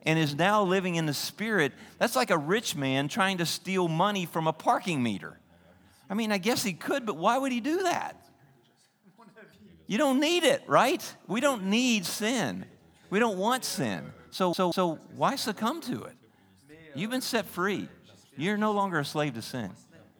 and is now living in the spirit that's like a rich man trying to steal money from a parking meter i mean i guess he could but why would he do that you don't need it right we don't need sin we don't want sin so why succumb to it you've been set free you're no longer a slave to sin